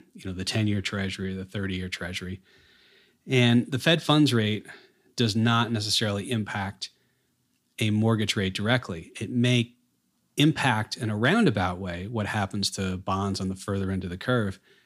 you know the 10 year treasury or the 30 year treasury and the fed funds rate does not necessarily impact a mortgage rate directly it may impact in a roundabout way what happens to bonds on the further end of the curve